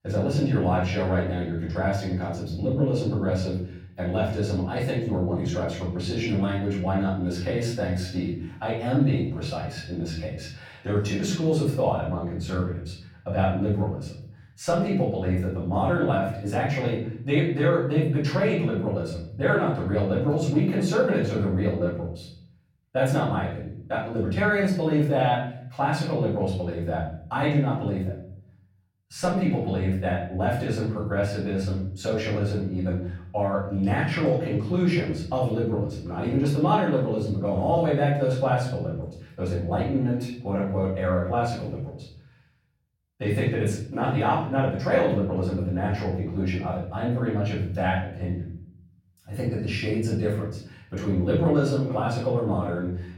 As I listen to your live show right now, you're contrasting the concepts of liberalism, progressive, and leftism. I think you are one who strives for precision in language. Why not in this case? Thanks, Steve. I am being precise in this case. There are two schools of thought among conservatives about liberalism. Some people believe that the modern left is actually, they, they've betrayed liberalism. They're not the real liberals. We conservatives are the real liberals. That's not my opinion. Libertarians believe that. Classical liberals believe that. I do not believe that. Some people believe that leftism, progressivism, socialism, even, are natural conclusions of liberalism, not even just the modern liberalism, but going all the way back to those classical liberals, those Enlightenment, quote unquote, era classical liberals. They think that it's not the op, not a betrayal of liberalism but the natural conclusion of it. I'm very much of that opinion. I think that the shades of difference between liberalism, classical or modern,